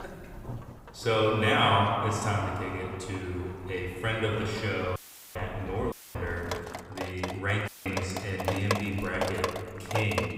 So now it's time to kick it to a friend of the show, Matt Norlander, the rankings and DMB bracket king.